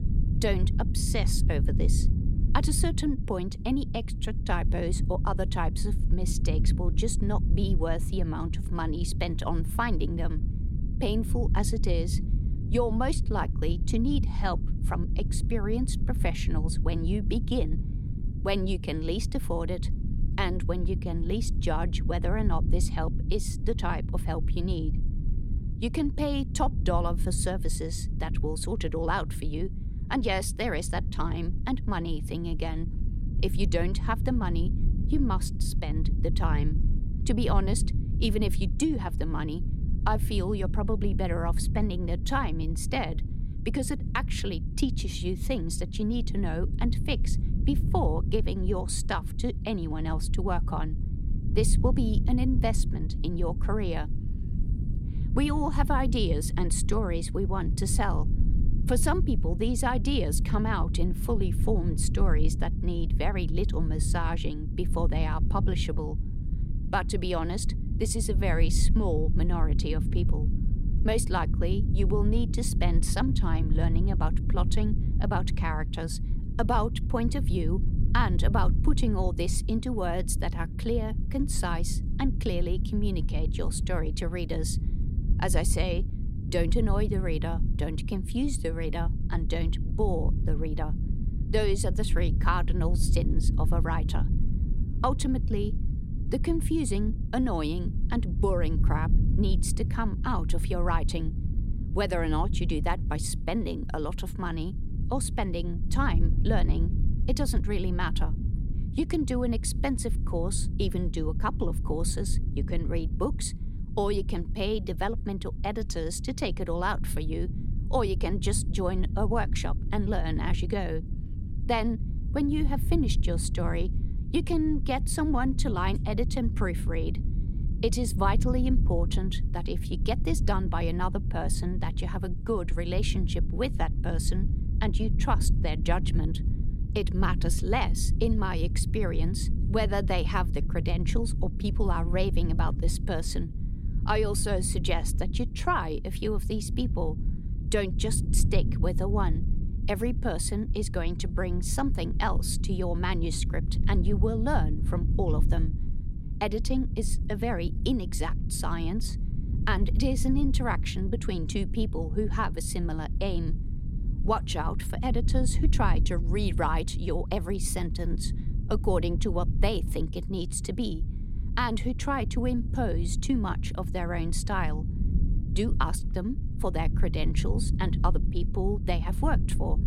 Don't obsess over this. At a certain point, any extra typos or other types of mistakes will just not be worth the amount of money spent on finding them. Painful as it is, you're most likely to need help from experienced professionals when you begin, when you can least afford it, and when you can least judge whether or not this help is the type of help you need. You can pay top dollar for services that will sort it all out for you, and yes, there is that time and money thing again. If you don't have the money, you must spend the time. To be honest, even if you do have the money, I feel you're probably better off spending the time instead because it actually teaches you things that you need to know and fix before giving your stuff to anyone else to work on. This will be an investment in your career. We all have ideas and stories we want to sell. For some people, these ideas come out in fully formed stories that need very little massaging before they are publishable. But to be honest, this is a very small minority of people. Most likely, you will need to spend some time learning about plotting, about characters, about point of view, and about putting all this into words that are clear, concise, and clearly communicate your story to readers. As I say, don't annoy the reader, don't confuse the reader, and don't bore the reader. Those are the three cardinal sins of a writer. Ultimately, the confusing, annoying, and boring crap. Needs to come out of your writing. Whether or not you do that by spending a lot of money or spending time learning, it doesn't really matter. You can do an expensive course, even do a couple of courses. You can read books, or you can pay developmental editors to take it all out for you, or you can just join a workshop and learn as you go. Then, when you have finished your story, you can get someone to line edit and proofread. It is vitally important that if you get this done by another person that you have a good relationship with that person and you trust their judgment. It matters less, in my experience, whether they have the credentials or people are raving about this person. I also suggest that you try a few of these people. Don't just stick with a one. Every person is going to bring something else to your manuscript and you will learn from all of them. Editing is a very inexact science, and it is an interaction between two people who have a similar aim. Watch out for editors who try to rewrite your every sentence according to what they think it needs to be, and who try to impose too much of their own style. Do ask them for their credentials and other people they have worked for.